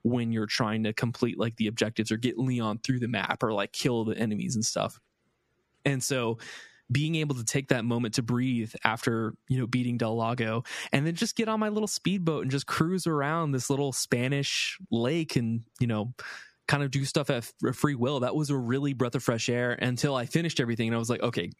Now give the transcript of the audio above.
when you're trying to complete like the objectives or get Leon through the map or like kill the enemies and stuff. And so, being able to take that moment to breathe after you know beating Del Lago, and then just get on my little speedboat and just cruise around this little Spanish lake, and you know. Kind of do stuff at free will. That was a really breath of fresh air. Until I finished everything, and I was like, okay,